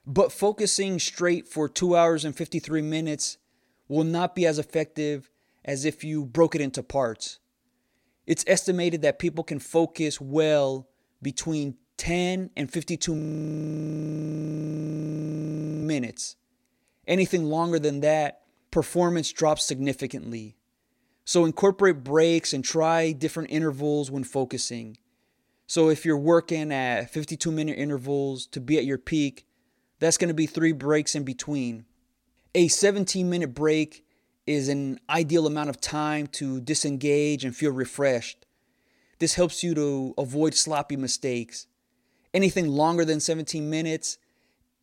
But focusing straight for two hours and 53 minutes. Will not be as effective as if you broke it into parts. It's estimated that people can focus well between 10 and 52 minutes. Anything longer than that, performance drops significantly. So incorporate breaks and try different intervals when focusing. So if you're working at 52 minute intervals to be at your peak, that's going to be three breaks in between. A 17 minute break. Is an ideal amount of time to disengage and feel refreshed. This helps you to avoid sloppy mistakes, anything longer than 17 minutes,